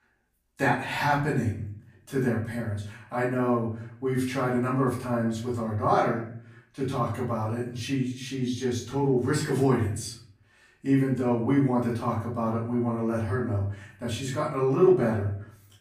that happening to their parents. I know we've tried a number of times with our daughter to talk about it, and she, she's just total risk avoidance. Even though we want to talk about it, we want to let her know. Now she's gotten a little better,